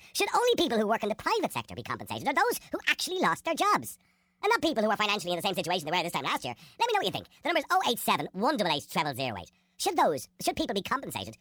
Should only people who work in the private sector be compensated, or those who actually lost their jobs? And not people who are financially in the same situation they were this time last year. Let me know what you think. The number is 087-188-0008. Should those, should people be compensated